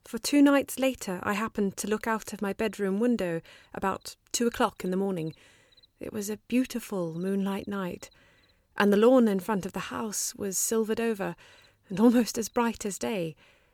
for two nights later I happened to look out of my bedroom window about two o'clock in the morning. It was a beautiful moonlight night, and the lawn in front of the house was silvered over and almost as bright as day.